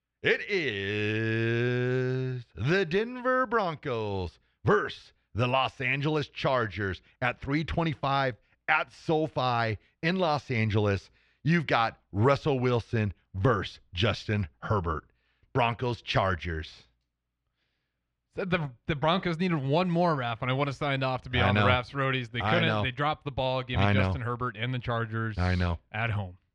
it is the denver broncos versus the los angeles chargers at 3.25 at SoFi in los angeles you've got russell wilson versus justin herbert Broncos, Chargers. said so the, the Broncos needed one more, Raph, and I want to sign off to be I on know. the Raph's roadies. They I couldn't. Know. They dropped the ball, giving Justin know. Herbert and the Chargers. I know. At home.